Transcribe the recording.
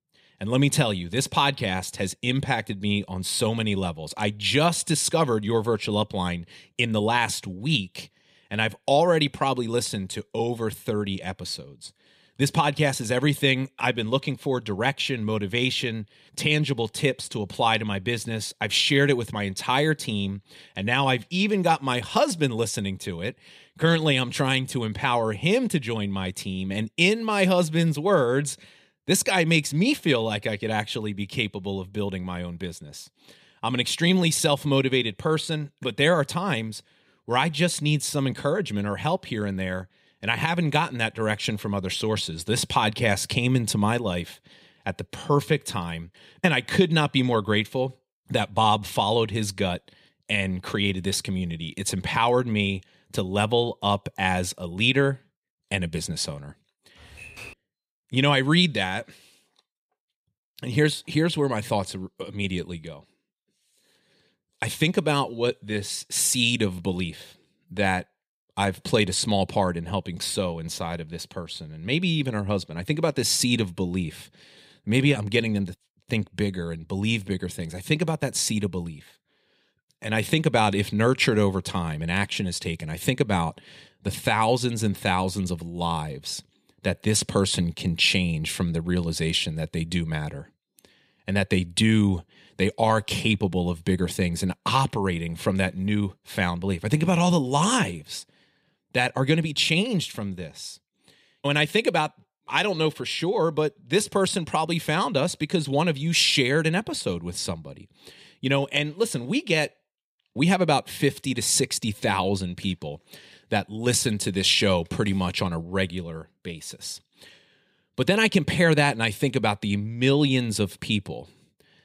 And let me tell you this podcast has impacted me on so many levels. I just discovered your virtual upline in the last week, and I've already probably listened to over 30 episodes. This podcast is everything I've been looking for direction, motivation, tangible tips to apply to my business. I've shared it with my entire team. And now I've even got my husband listening to it. Currently, I'm trying to empower him to join my team. And in my husband's words, this guy makes me feel like I could actually be capable of building my own business. I'm an extremely self motivated person, but there are times where I just need some encouragement or help here and there and i haven't gotten that direction from other sources this podcast came into my life at the perfect time and i could not be more grateful that bob followed his gut and created this community it's empowered me to level up as a leader and a business owner you know i read that and here's here's where my thoughts immediately go i think about what this seed of belief that I've played a small part in helping sow inside of this person and maybe even her husband. I think about this seed of belief. Maybe I'm getting them to think bigger and believe bigger things. I think about that seed of belief. and I think about if nurtured over time and action is taken, I think about the thousands and thousands of lives that this person can change from the realization that they do matter and that they do they are capable of bigger things and operating from that newfound belief. I think about all the lives. That are going to be changed from this. When I think about, I don't know for sure, but this person probably found us because one of you shared an episode with somebody, you know. And listen, we get, we have about fifty to sixty thousand people that listen to this show pretty much on a regular basis. But then I compare that and I think about the millions of people